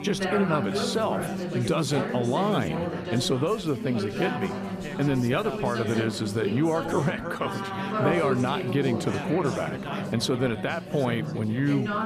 just in and of itself doesn't align. And so those are the things that get me. And then the other part of it is, is that you are correct, Coach. They are not getting to the quarterback, and so then at that point, when you,